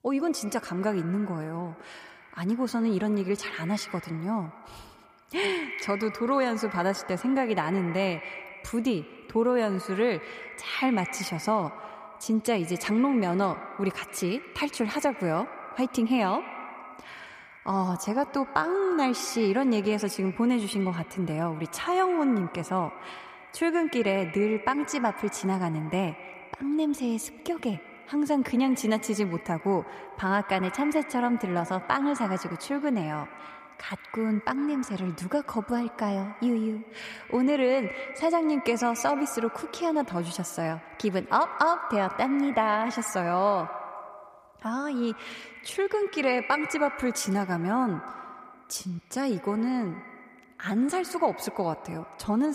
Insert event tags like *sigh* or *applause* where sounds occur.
어, 이건 진짜 감각이 있는 거예요. 아니고서는 이런 얘기를 잘안 하시거든요. *laughs* 저도 도로 연수 받았을 때 생각이 나는데, 부디 도로 연수를 잘 마치셔서, 진짜 이제 장롱 면허, 우리 같이 탈출하자고요. 화이팅 해요. 어, 제가 또빵 날씨, 이런 얘기해서 지금 보내주신 것 같은데요. 우리 차영호님께서 출근길에 늘 빵집 앞을 지나가는데 빵 냄새의 습격에 항상 그냥 지나치지 못하고 방앗간에 참새처럼 들러서 빵을 사가지고 출근해요. 갓 구운 빵 냄새를 누가 거부할까요? 유유. 오늘은 사장님께서 서비스로 쿠키 하나 더 주셨어요. 기분 업업 되었답니다 하셨어요. 아이 출근길에 빵집 앞을 지나가면 진짜 이거는... 안살 수가 없을 것 같아요. 저는